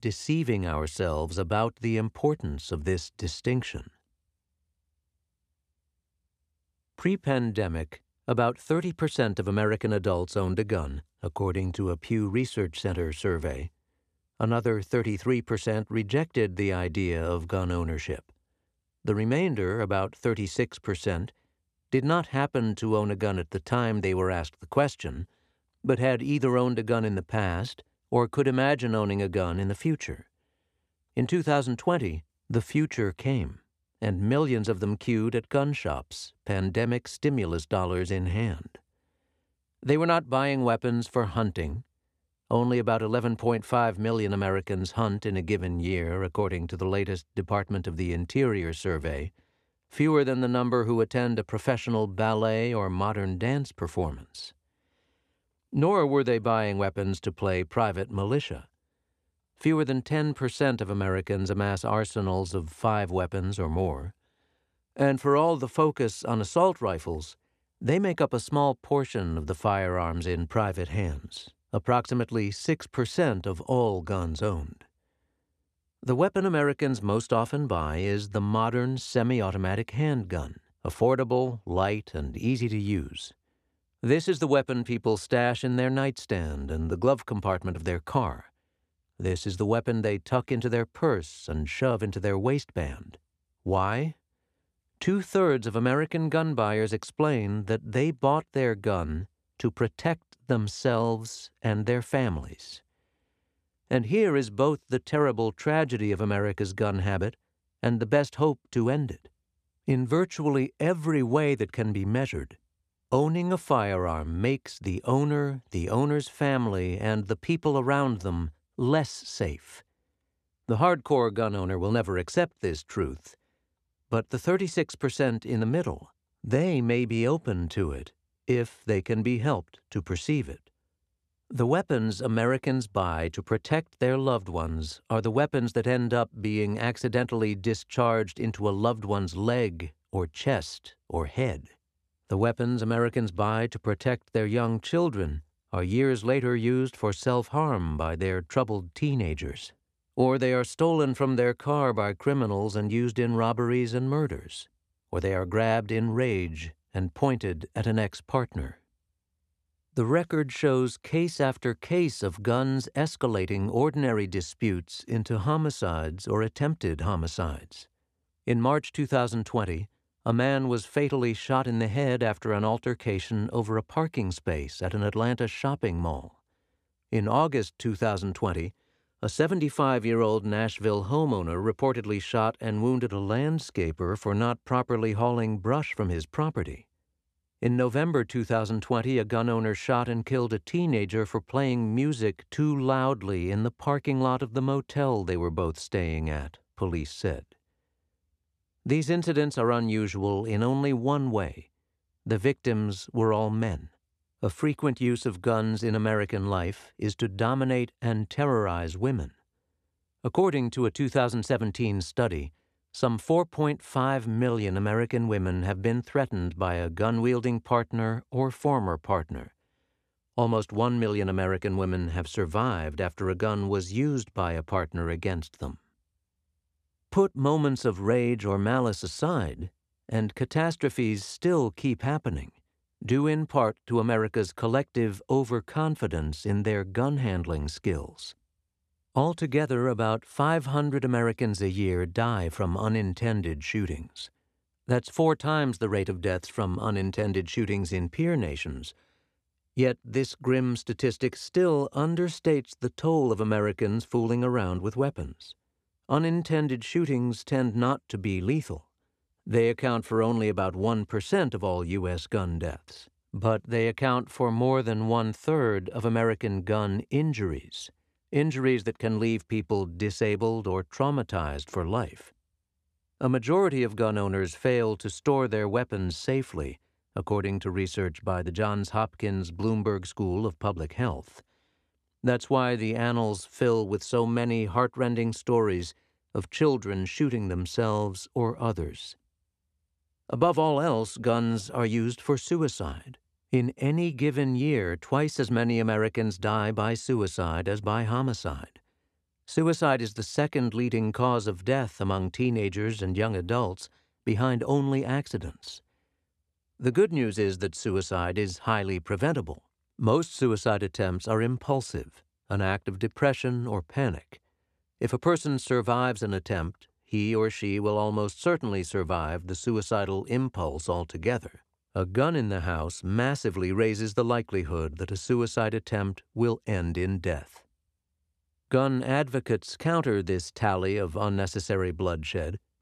deceiving ourselves about the importance of this distinction. Pre pandemic, about 30% of American adults owned a gun. According to a Pew Research Center survey, another 33% rejected the idea of gun ownership. The remainder, about 36%, did not happen to own a gun at the time they were asked the question, but had either owned a gun in the past or could imagine owning a gun in the future. In 2020, the future came, and millions of them queued at gun shops, pandemic stimulus dollars in hand. They were not buying weapons for hunting. Only about 11.5 million Americans hunt in a given year, according to the latest Department of the Interior survey, fewer than the number who attend a professional ballet or modern dance performance. Nor were they buying weapons to play private militia. Fewer than 10% of Americans amass arsenals of five weapons or more. And for all the focus on assault rifles, they make up a small portion of the firearms in private hands, approximately 6% of all guns owned. The weapon Americans most often buy is the modern semi automatic handgun, affordable, light, and easy to use. This is the weapon people stash in their nightstand and the glove compartment of their car. This is the weapon they tuck into their purse and shove into their waistband. Why? Two thirds of American gun buyers explain that they bought their gun to protect themselves and their families. And here is both the terrible tragedy of America's gun habit and the best hope to end it. In virtually every way that can be measured, owning a firearm makes the owner, the owner's family, and the people around them less safe. The hardcore gun owner will never accept this truth. But the 36% in the middle, they may be open to it if they can be helped to perceive it. The weapons Americans buy to protect their loved ones are the weapons that end up being accidentally discharged into a loved one's leg or chest or head. The weapons Americans buy to protect their young children are years later used for self harm by their troubled teenagers. Or they are stolen from their car by criminals and used in robberies and murders. Or they are grabbed in rage and pointed at an ex partner. The record shows case after case of guns escalating ordinary disputes into homicides or attempted homicides. In March 2020, a man was fatally shot in the head after an altercation over a parking space at an Atlanta shopping mall. In August 2020, a 75 year old Nashville homeowner reportedly shot and wounded a landscaper for not properly hauling brush from his property. In November 2020, a gun owner shot and killed a teenager for playing music too loudly in the parking lot of the motel they were both staying at, police said. These incidents are unusual in only one way the victims were all men. A frequent use of guns in American life is to dominate and terrorize women. According to a 2017 study, some 4.5 million American women have been threatened by a gun wielding partner or former partner. Almost 1 million American women have survived after a gun was used by a partner against them. Put moments of rage or malice aside, and catastrophes still keep happening. Due in part to America's collective overconfidence in their gun handling skills. Altogether, about 500 Americans a year die from unintended shootings. That's four times the rate of deaths from unintended shootings in peer nations. Yet, this grim statistic still understates the toll of Americans fooling around with weapons. Unintended shootings tend not to be lethal. They account for only about 1% of all U.S. gun deaths, but they account for more than one third of American gun injuries, injuries that can leave people disabled or traumatized for life. A majority of gun owners fail to store their weapons safely, according to research by the Johns Hopkins Bloomberg School of Public Health. That's why the annals fill with so many heartrending stories of children shooting themselves or others. Above all else, guns are used for suicide. In any given year, twice as many Americans die by suicide as by homicide. Suicide is the second leading cause of death among teenagers and young adults, behind only accidents. The good news is that suicide is highly preventable. Most suicide attempts are impulsive, an act of depression or panic. If a person survives an attempt, he or she will almost certainly survive the suicidal impulse altogether. A gun in the house massively raises the likelihood that a suicide attempt will end in death. Gun advocates counter this tally of unnecessary bloodshed